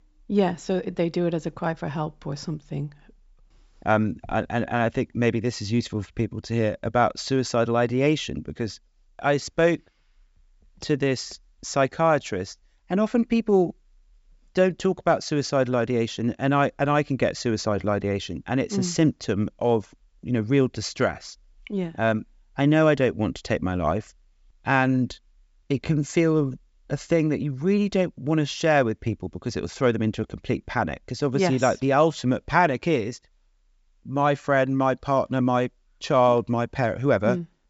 Yeah, so they do it as a cry for help or something. Um, and, and I think maybe this is useful for people to hear about suicidal ideation because I spoke to this psychiatrist, and often people don't talk about suicidal ideation. And I and I can get suicidal ideation, and it's mm. a symptom of you know real distress. Yeah, um, I know I don't want to take my life, and. It can feel a thing that you really don't want to share with people because it will throw them into a complete panic. Because obviously, yes. like the ultimate panic is, my friend, my partner, my child, my parent, whoever